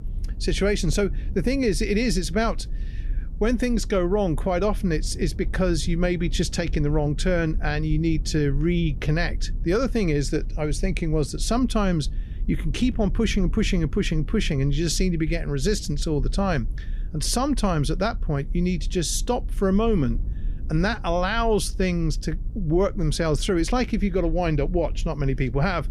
situation. So the thing is, it is it's about. When things go wrong, quite often it's, it's because you may be just taking the wrong turn and you need to reconnect. The other thing is that I was thinking was that sometimes you can keep on pushing and pushing and pushing and pushing, and you just seem to be getting resistance all the time. And sometimes at that point, you need to just stop for a moment, and that allows things to work themselves through. It's like if you've got a wind up watch, not many people have,